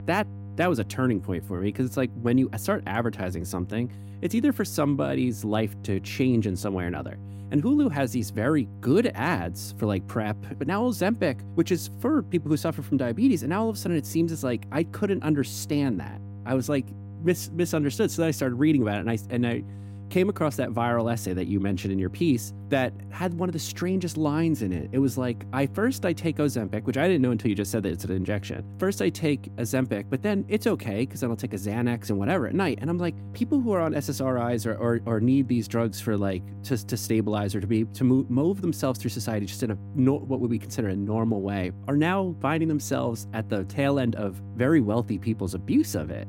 that. That was a turning point for me because it's like when you start advertising something, it's either for somebody's life to change in some way or another. And Hulu has these very good ads for like prep, but now Ozempic, which is for people who suffer from diabetes, and now all of a sudden it seems as like I couldn't understand that. I was like mis- misunderstood. So then I started reading about it, and I and I. Came across that viral essay that you mentioned in your piece that had one of the strangest lines in it. It was like, I first I take Ozempic, which I didn't know until you just said that it's an injection. First I take Ozempic, but then it's okay because then I'll take a Xanax and whatever at night. And I'm like, people who are on SSRIs or, or or need these drugs for like to to stabilize or to be to move themselves through society just in a what would we consider a normal way are now finding themselves at the tail end of very wealthy people's abuse of it.